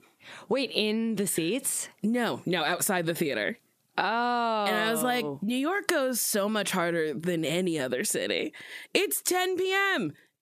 wait in the seats? No, no, outside the theater. Oh. And I was like, New York goes so much harder than any other city. It's 10 p.m.